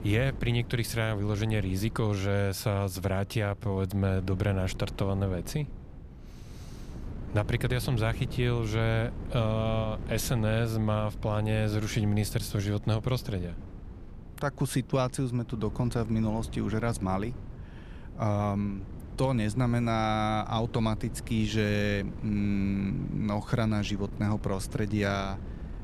Je pri niektorých stranách vyloženie riziko, že sa zvrátia povedzme dobre naštartované veci? Napríklad ja som zachytil, že uh, SNS má v pláne zrušiť ministerstvo životného prostredia. Takú situáciu sme tu dokonca v minulosti už raz mali. Um, to neznamená automaticky, že ochrana životného prostredia,